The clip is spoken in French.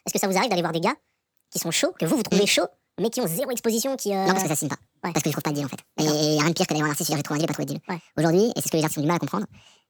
Est-ce que ça vous arrive d'aller voir des gars qui sont chauds, que vous, vous trouvez mmh. chauds, mais qui ont zéro exposition, qui euh... Non, parce que ça signe pas. Ouais. Parce que je trouve pas de deal, en fait. D'accord. Et il n'y a rien de pire que d'aller voir un artiste et de se dire, j'ai trouvé un deal et pas trouvé de deal. Ouais. Aujourd'hui, et c'est ce que les artistes ont du mal à comprendre,